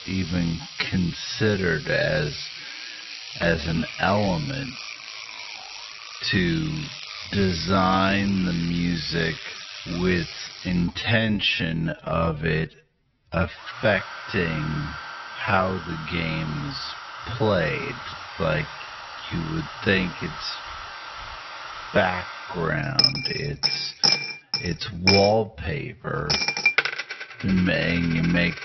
even considered as as an element to design the music with intention of it affecting how the game is played like you would think it's background it's it's wallpaper and you make